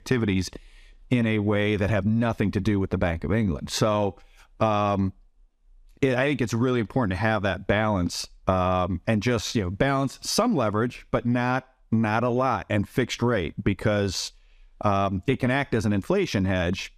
in a way that have nothing to do with the bank of england so um it, i think it's really important to have that balance um and just you know balance some leverage but not not a lot and fixed rate because um, it can act as an inflation hedge,